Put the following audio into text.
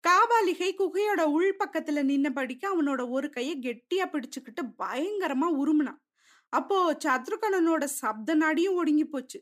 காபாலிகை குகையோட உள் பக்கத்துல நின்ன படிக்க அவனோட ஒரு கையை கெட்டியா பிடிச்சுக்கிட்டு பயங்கரமா உருமினான் அப்போ சத்ருகணனோட சப்த நாடியும் ஒடுங்கி போச்சு